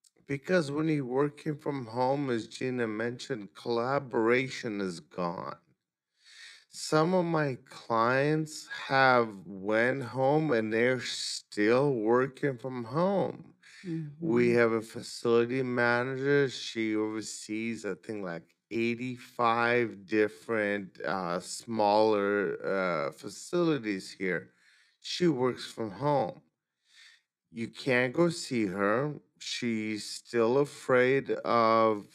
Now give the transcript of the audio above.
because when you're working from home as gina mentioned collaboration is gone some of my clients have went home and they're still working from home mm-hmm. we have a facility manager she oversees i think like 85 different uh, smaller uh, facilities here she works from home you can't go see her. She's still afraid of